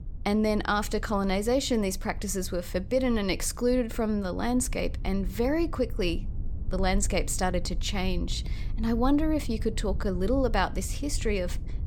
And then, after colonization, these practices were forbidden and excluded from the landscape. And very quickly, the landscape started to change. And I wonder if you could talk a little about this history of